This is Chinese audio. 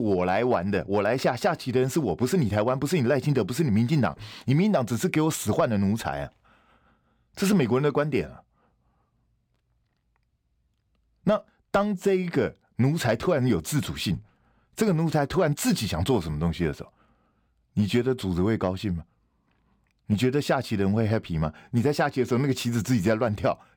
我来玩的，我来下下棋的人是我，不是你台湾，不是你赖金德，不是你民进党，你民进党只是给我使唤的奴才啊！这是美国人的观点啊。那当这个奴才突然有自主性，这个奴才突然自己想做什么东西的时候，你觉得主子会高兴吗？你觉得下棋的人会 happy 吗？你在下棋的时候，那个棋子自己在乱跳